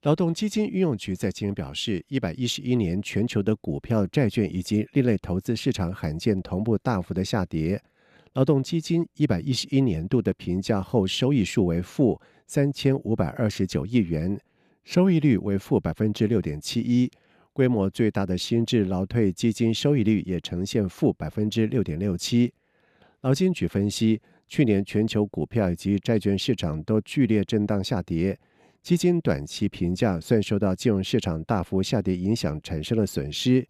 劳动基金运用局在今天表示，一百一十一年全球的股票、债券以及另类投资市场罕见同步大幅的下跌。劳动基金一百一十一年度的评价后收益数为负三千五百二十九亿元，收益率为负百分之六点七一。规模最大的新制劳退基金收益率也呈现负百分之六点六七。劳金局分析，去年全球股票以及债券市场都剧烈震荡下跌，基金短期评价算受到金融市场大幅下跌影响产生了损失，